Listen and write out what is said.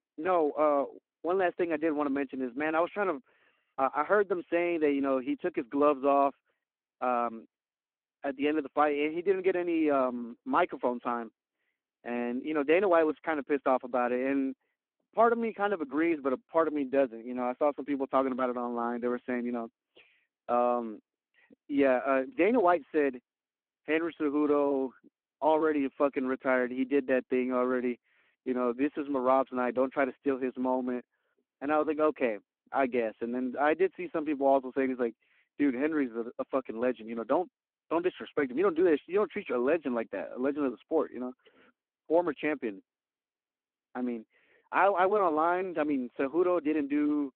no uh one last thing i did want to mention is man i was trying to uh, i heard them saying that you know he took his gloves off um at the end of the fight and he didn't get any um microphone time and you know dana white was kind of pissed off about it and part of me kind of agrees but a part of me doesn't you know i saw some people talking about it online they were saying you know um yeah, uh Daniel White said Henry Cejudo already fucking retired. He did that thing already. You know, this is my night. Don't try to steal his moment. And I was like, okay, I guess. And then I did see some people also saying he's like, dude, Henry's a, a fucking legend. You know, don't don't disrespect him. You don't do this. You don't treat your legend like that. A legend of the sport, you know. Former champion. I mean, I I went online. I mean, Cejudo didn't do